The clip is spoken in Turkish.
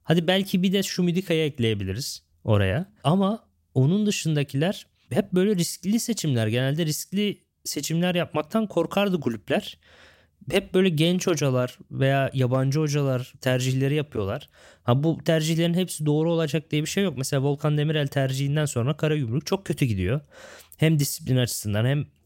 Hadi belki bir de şu Midika'ya ekleyebiliriz oraya. Ama onun dışındakiler hep böyle riskli seçimler genelde riskli seçimler yapmaktan korkardı kulüpler hep böyle genç hocalar veya yabancı hocalar tercihleri yapıyorlar. Ha bu tercihlerin hepsi doğru olacak diye bir şey yok. Mesela Volkan Demirel tercihinden sonra kara çok kötü gidiyor. Hem disiplin açısından hem